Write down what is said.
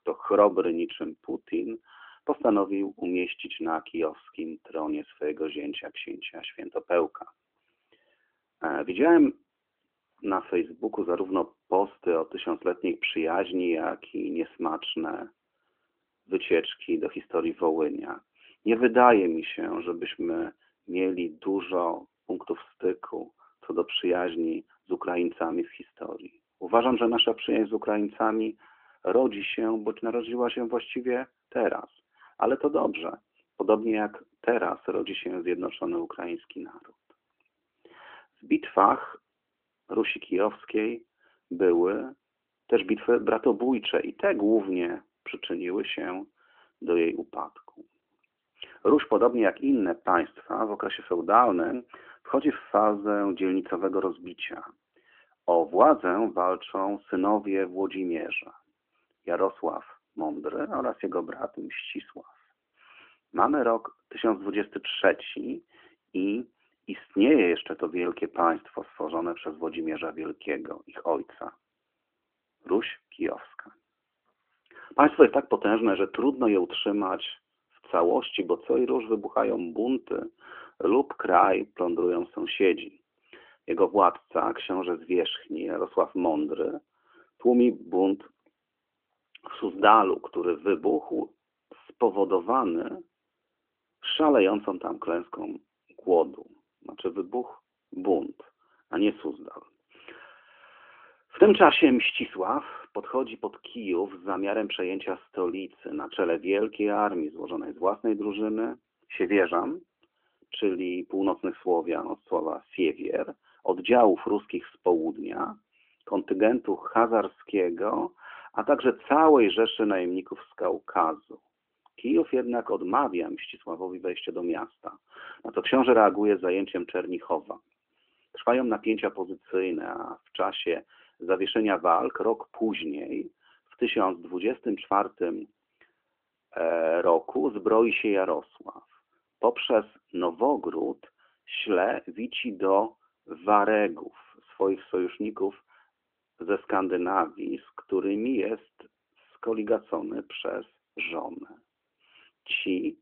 to chrobry niczym Putin postanowił umieścić na kijowskim tronie swojego zięcia księcia Świętopełka. E, widziałem na Facebooku, zarówno posty o tysiącletniej przyjaźni, jak i niesmaczne wycieczki do historii Wołynia. Nie wydaje mi się, żebyśmy mieli dużo punktów styku co do przyjaźni z Ukraińcami w historii. Uważam, że nasza przyjaźń z Ukraińcami rodzi się, bo narodziła się właściwie teraz. Ale to dobrze. Podobnie jak teraz rodzi się Zjednoczony Ukraiński Naród. W bitwach. Rusi Kijowskiej były też bitwy bratobójcze i te głównie przyczyniły się do jej upadku. Róż, podobnie jak inne państwa w okresie feudalnym, wchodzi w fazę dzielnicowego rozbicia. O władzę walczą synowie Włodzimierza. Jarosław Mądry oraz jego brat Mścisław. Mamy rok 1023 i... Istnieje jeszcze to wielkie państwo stworzone przez Włodzimierza Wielkiego, ich ojca, Ruś Kijowska. Państwo jest tak potężne, że trudno je utrzymać w całości, bo co i róż wybuchają bunty, lub kraj plądrują sąsiedzi. Jego władca, książę zwierzchni, Jarosław Mądry, tłumi bunt w Suzdalu, który wybuchł spowodowany szalejącą tam klęską głodu. Znaczy wybuch, bunt, a nie Suzdal. W tym czasie Mścisław podchodzi pod Kijów z zamiarem przejęcia stolicy na czele wielkiej armii złożonej z własnej drużyny, Siewierzan, czyli północnych słowian od słowa Siewier, oddziałów ruskich z południa, kontyngentu hazarskiego, a także całej rzeszy najemników z Kaukazu. Kijów jednak odmawia ścisławowi wejście do miasta, na co książę reaguje z zajęciem Czernichowa. Trwają napięcia pozycyjne, a w czasie zawieszenia walk, rok później, w 1024 roku, zbroi się Jarosław. Poprzez Nowogród śle wici do Waregów, swoich sojuszników ze Skandynawii, z którymi jest skoligacony przez żonę. Ci